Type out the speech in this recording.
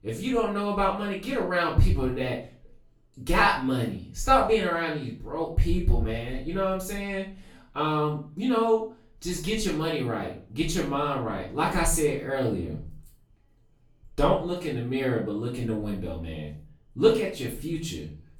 If you don't know about money, get around people that got money. Stop being around these broke people, man. You know what I'm saying? Um, you know. Just get your money right. Get your mind right. Like I said earlier, don't look in the mirror, but look in the window, man. Look at your future.